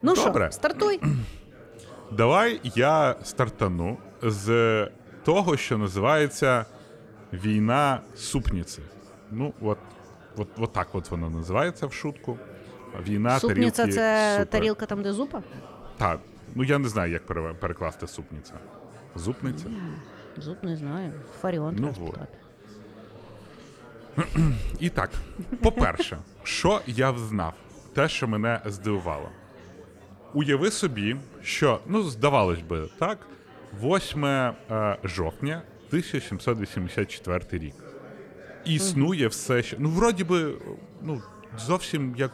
Ну, Добре, що, стартуй. Давай я стартану з того, що називається війна супніці. Ну, от, от, от так от вона називається в шутку. Війна супниця тарілки. Супниця це супер. тарілка там, де зупа? Так. Ну, я не знаю, як перекласти супніця. Зупниця. Зуб, не знаю, Фаріон це. Ну, вот. і так, по-перше, що я взнав, те, що мене здивувало, уяви собі, що, ну, здавалось би, так, 8 жовтня 1784 рік. Існує uh-huh. все, що. Ну, вроді би, ну, зовсім